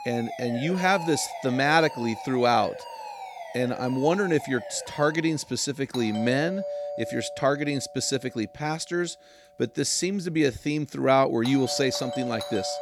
and and you have this thematically throughout. And I'm wondering if you're targeting specifically men, if you're targeting specifically pastors. But this seems to be a theme throughout, where you will say something like this: